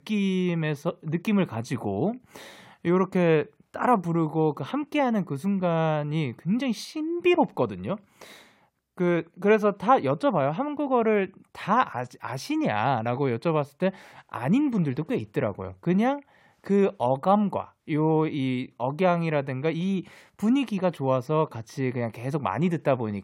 느낌을 가지고 이렇게 따라 부르고 그 함께하는 그 순간이 굉장히 신비롭거든요. 그 그래서 다 여쭤봐요 한국어를 다 아, 아시냐라고 여쭤봤을 때 아닌 분들도 꽤 있더라고요. 그냥 그 어감과 요이 억양이라든가 이 분위기가 좋아서 같이 그냥 계속 많이 듣다